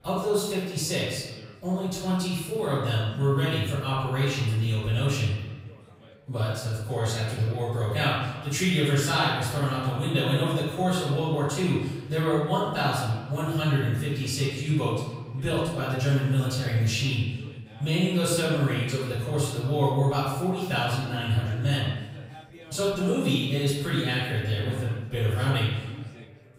Of those 56, only 24 of them were ready for operations in the open ocean. But, of course, after the war broke out, the Treaty of Versailles was thrown out the window, and over the course of World War II, there were 1,156 U boats built by the German military machine. Manning those submarines over the course of the war were about 40,900 men. So the movie is pretty accurate there with a bit of rounding.